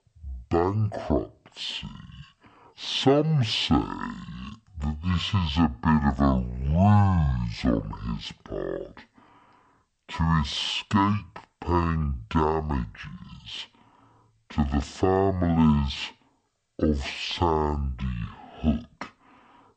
bankruptcy. Some say that this is a bit of a ruse on his part to escape paying damages to the families of Sandy Hook.